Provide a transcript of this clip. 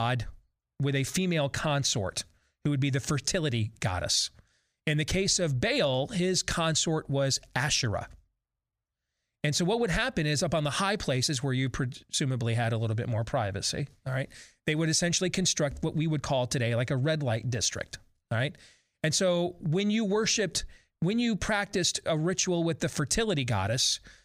with a female consort who would be the fertility goddess. In the case of Baal, his consort was Asherah. And so, what would happen is, up on the high places where you presumably had a little bit more privacy, all right, they would essentially construct what we would call today like a red light district, all right. And so, when you worshipped, when you practiced a ritual with the fertility goddess,